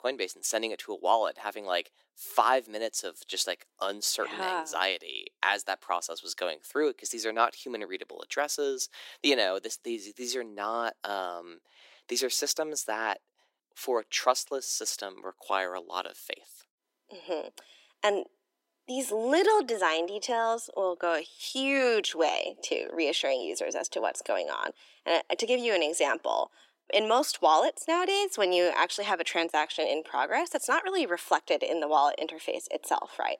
and sending it to a wallet having like five minutes of just like uncertain yeah. anxiety as that process was going through because these are not human readable addresses you know this, these, these are not um, these are systems that for a trustless system require a lot of faith mm-hmm. and these little design details will go a huge way to reassuring users as to what's going on and to give you an example in most wallets nowadays when you actually have a transaction in progress it's not really reflected in the wallet interface itself